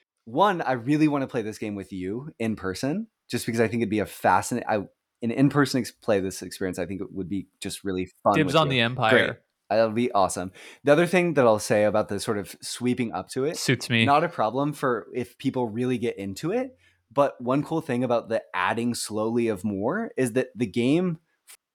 one, I really want to play this game with you in person, just because I think it'd be a fascinating an in person ex- play this experience. I think it would be just really fun. Dibs on you. the empire! That'll be awesome. The other thing that I'll say about the sort of sweeping up to it suits me. Not a problem for if people really get into it. But one cool thing about the adding slowly of more is that the game